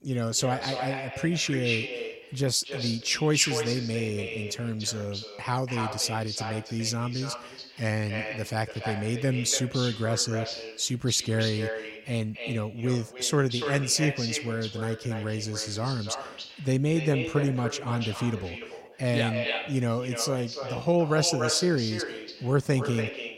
You know, so I I appreciate. Just the choices they made in terms of how they decided to make these zombies, and the fact that they made them super aggressive, super scary, and you know, with sort of the end sequence where the Night King raises his arms, they made them pretty much undefeatable. And yeah. you know, it's like the whole rest of the series, we're thinking.